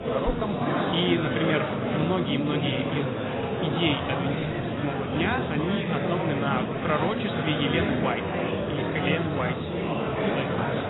пророком. И, например, многие-многие из идей адвентистов седьмого дня, они основаны на пророчестве Елены Уайт или Хелены Уайт. Ну, то есть вот,